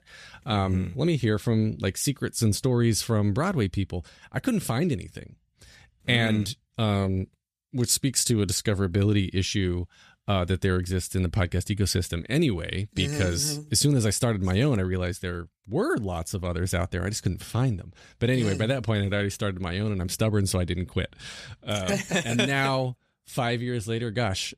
Um, mm. Let me hear from like secrets and stories from Broadway people. I couldn't find anything. And mm. um, which speaks to a discoverability issue. Uh, that there exists in the podcast ecosystem, anyway. Because mm-hmm. as soon as I started my own, I realized there were lots of others out there. I just couldn't find them. But anyway, by that point, I'd already started my own, and I'm stubborn, so I didn't quit. Uh, and now, five years later, gosh, uh,